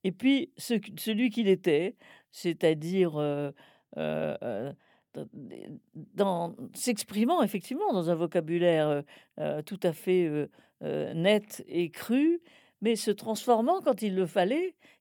et puis ce, celui qu'il était, c'est-à-dire. Euh, euh, euh, dans, dans, s'exprimant effectivement dans un vocabulaire euh, tout à fait euh, euh, net et cru, mais se transformant quand il le fallait,